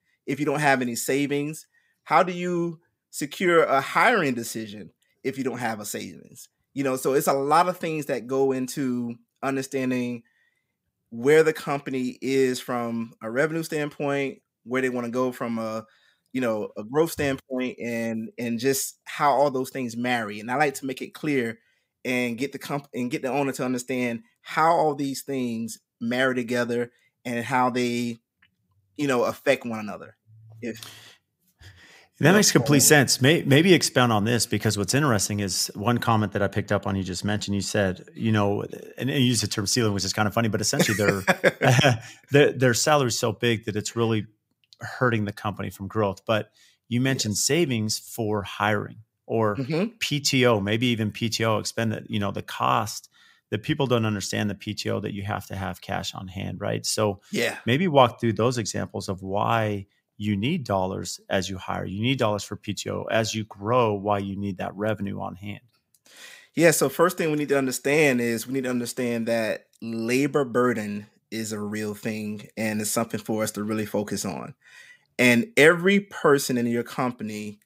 if you don't have any savings how do you secure a hiring decision if you don't have a savings you know so it's a lot of things that go into understanding where the company is from a revenue standpoint where they want to go from a you know a growth standpoint and and just how all those things marry and i like to make it clear and get the comp- and get the owner to understand how all these things marry together and how they you know affect one another? If, that you know, makes complete sense. May, maybe expound on this because what's interesting is one comment that I picked up on you just mentioned you said, you know, and you use the term ceiling, which is kind of funny, but essentially their, their salary is so big that it's really hurting the company from growth. But you mentioned yes. savings for hiring or mm-hmm. PTO, maybe even PTO, expend you know the cost that people don't understand the pto that you have to have cash on hand right so yeah maybe walk through those examples of why you need dollars as you hire you need dollars for pto as you grow why you need that revenue on hand. yeah so first thing we need to understand is we need to understand that labor burden is a real thing and it's something for us to really focus on and every person in your company